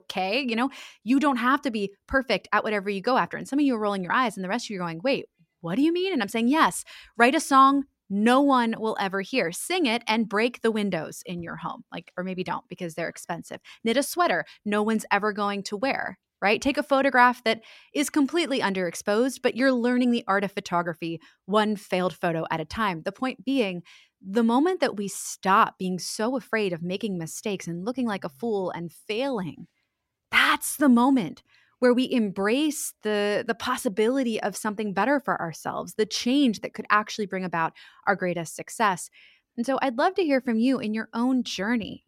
you know you don't have to be perfect at whatever you go after and some of you are rolling your eyes and the rest of you're going wait what do you mean and i'm saying yes write a song No one will ever hear. Sing it and break the windows in your home, like, or maybe don't because they're expensive. Knit a sweater, no one's ever going to wear, right? Take a photograph that is completely underexposed, but you're learning the art of photography one failed photo at a time. The point being, the moment that we stop being so afraid of making mistakes and looking like a fool and failing, that's the moment. Where we embrace the, the possibility of something better for ourselves, the change that could actually bring about our greatest success. And so I'd love to hear from you in your own journey.